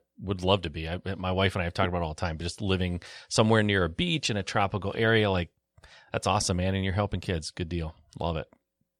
would love to be I, my wife and I have talked about it all the time but just living somewhere near a beach in a tropical area like that's awesome man and you're helping kids good deal love it